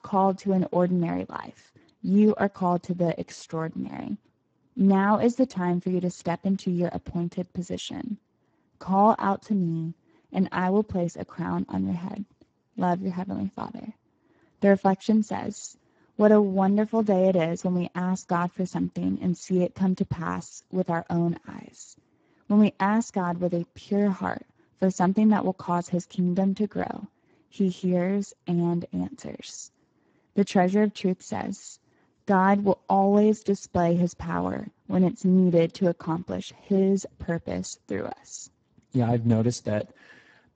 called to an ordinary life. You are called to the extraordinary. Now is the time for you to step into your appointed position. Call out to me, and I will place a crown on your head. Love your Heavenly Father. The reflection says, what a wonderful day it is when we ask God for something and see it come to pass with our own eyes. When we ask God with a pure heart for something that will cause his kingdom to grow, he hears and answers. The treasure of truth says God will always display his power when it's needed to accomplish his purpose through us. Yeah, I've noticed that